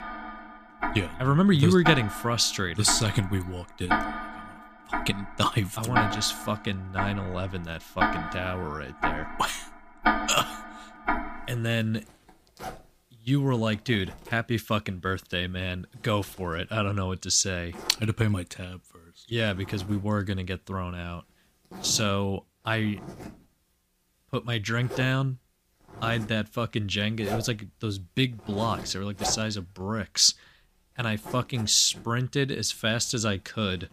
Yeah, I remember you were getting frustrated. The second we walked in, you were like, "I want to fucking dive. I want to just fucking nine eleven that fucking tower right there." And then you were like, dude, happy fucking birthday, man. Go for it. I don't know what to say. I had to pay my tab first. Yeah, because we were gonna get thrown out. So I put my drink down, I'd that fucking Jenga. It was like those big blocks. They were like the size of bricks. And I fucking sprinted as fast as I could,